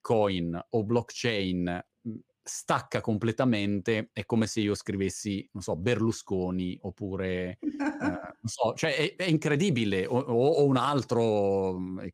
o blockchain... Stacca completamente. È come se io scrivessi, non so, Berlusconi oppure eh, non so, cioè è, è incredibile, o, o un altro